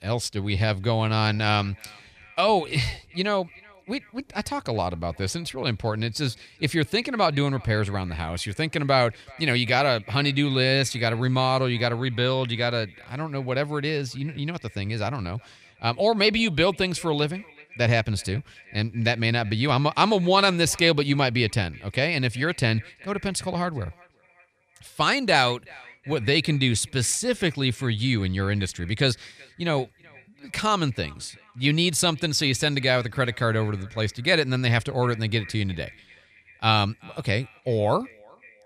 else do we have going on? Um, oh, you know, we, we I talk a lot about this, and it's really important. It's just if you're thinking about doing repairs around the house, you're thinking about you know you got a honey list, you got to remodel, you got to rebuild, you got to I don't know whatever it is. You know, you know what the thing is? I don't know. Um, or maybe you build things for a living. That happens too, and that may not be you. I'm a, I'm a one on this scale, but you might be a ten. Okay, and if you're a ten, go to Pensacola Hardware find out what they can do specifically for you in your industry because you know common things you need something so you send a guy with a credit card over to the place to get it and then they have to order it and they get it to you in a day um, okay or